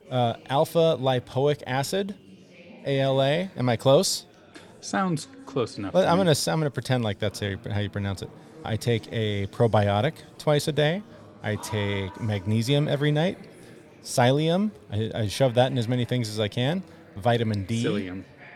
uh, alpha lipoic acid a L A? Am I close? Sounds close enough. Well, to I'm, gonna, I'm gonna pretend like that's how you, how you pronounce it. I take a probiotic twice a day. I take magnesium every night. Psyllium. I, I shove that in as many things as I can. Vitamin D. Psyllium.